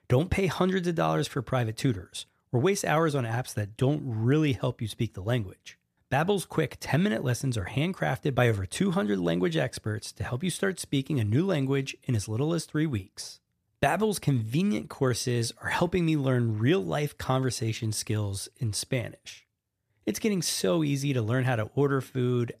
Don't pay hundreds of dollars for private tutors, or waste hours on apps that don't really help you speak the language. Babel's quick 10 minute lessons are handcrafted by over 200 language experts to help you start speaking a new language in as little as three weeks. Babel's convenient courses are helping me learn real life conversation skills in Spanish. It's getting so easy to learn how to order food,